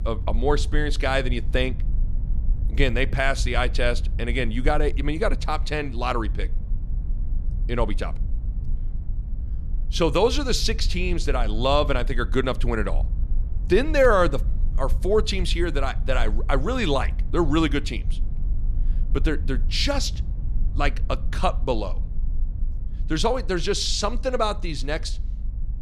a, a more experienced guy than you think. Again, they pass the eye test. And again, you got a, I mean, you got a top 10 lottery pick in Obi Toppin. So those are the six teams that I love and I think are good enough to win it all. Then there are, the, are four teams here that, I, that I, I really like. They're really good teams. But they're, they're just like a cut below. There's always there's just something about these next